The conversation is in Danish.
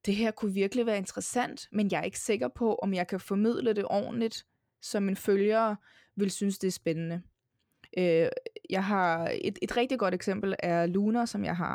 det her kunne virkelig være interessant, men jeg er ikke sikker på, om jeg kan formidle det ordentligt, som en følger vil synes, det er spændende. Øh, jeg har et, et rigtig godt eksempel er Luna, som jeg har